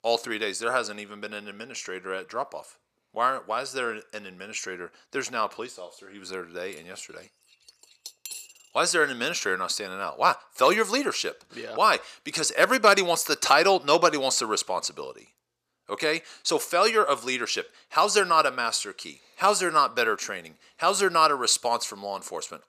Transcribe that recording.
all three days. There hasn't even been an administrator at drop off. Why, why is there an administrator? There's now a police officer. He was there today and yesterday. Why is there an administrator not standing out? Why? Failure of leadership. Yeah. Why? Because everybody wants the title, nobody wants the responsibility. Okay, so failure of leadership. How's there not a master key? How's there not better training? How's there not a response from law enforcement?